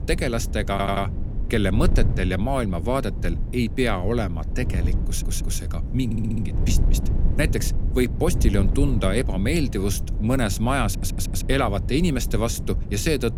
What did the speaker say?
tegelastega , kelle mõtetel ja maailmavaadetel ei pea olema tegelikkusega mingit pistmist  näiteks võib postiljon tunda ebameeldivust mõnes majas elavate inimeste vastu ja